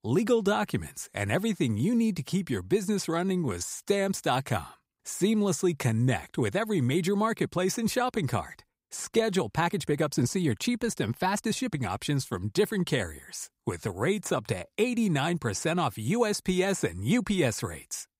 legal documents, and everything you need to keep your business running with Stamps.com seamlessly connect with every major marketplace and shopping cart. Schedule package pickups and see your cheapest and fastest shipping options from different carriers. With rates up to 89% off USPS and UPS rates.